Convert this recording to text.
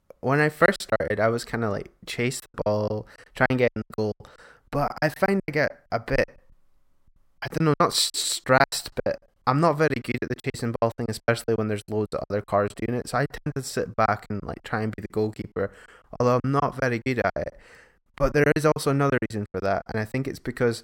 when I first started, I was kind of like chase the ball, try and get in the goal, but I find I get a bit I don't know, not stressed, but I'm not very good at the chasing ball thing, especially when there's loads of other cars doing it. So I tend to sit back and like try and be the goalkeeper, although I'm not very good at it but there is also another reason for that and i think it's because